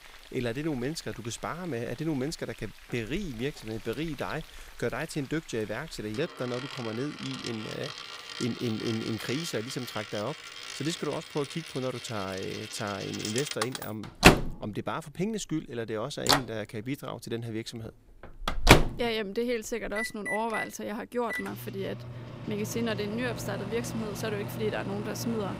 Eller er det nogle mennesker, du kan spare med? Er det nogle mennesker, der kan berige virksomheden, berige dig, gøre dig til en dygtig iværksætter, hjælpe dig, når du kommer ned i en, en, en, en, en krise og ligesom trække dig op? Så det skal du også prøve at kigge på, når du tager, tager en investor ind, om om det er bare for pengenes skyld, eller det er også er en, der kan bidrage til den her virksomhed. Ja, jamen, det er helt sikkert også nogle overvejelser, jeg har gjort mig. Fordi at man kan se, når det er en nyopstartet virksomhed, så er det jo ikke fordi, der er nogen, der smider